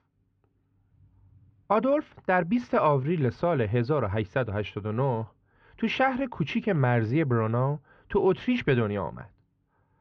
آدولف در 20 آوریل سال 1889 تو شهر کوچیک مرزی برونا تو اتریش به دنیا آمد